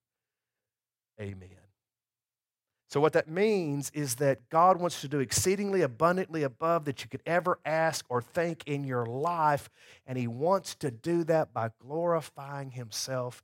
Amen. So, what that means is that God wants to do exceedingly abundantly above that you could ever ask or think in your life, and he wants to do that by glorifying himself